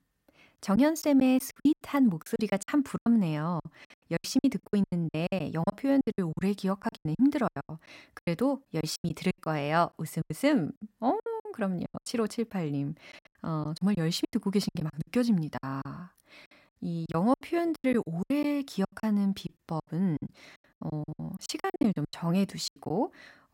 정현쌤의 스윗한 목소리가 참 부럽네요. 열심히 듣고 있는데, 영어 표현들을 오래 기억하기는 힘들어요. 그래도 열심히 들을 거예요. 웃음 웃음. 어, 그럼요. 7578님, 어, 정말 열심히 듣고 계신 게막 느껴집니다. 이 영어 표현들을 오래 기억하는 비법은, 어, 시간을 좀 정해 두시고,